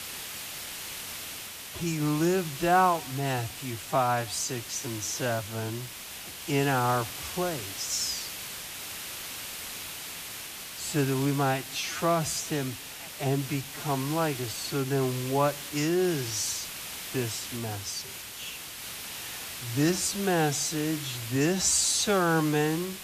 He lived out Matthew 5, 6, and 7 in our place so that we might trust him and become like us. So, then what is this message? This message, this sermon,